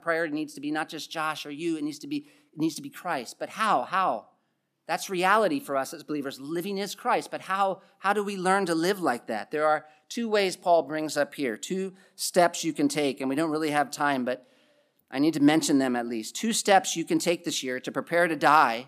priority needs to be not just josh or you it needs to be it needs to be christ but how how that's reality for us as believers living is christ but how how do we learn to live like that there are two ways paul brings up here two steps you can take and we don't really have time but i need to mention them at least two steps you can take this year to prepare to die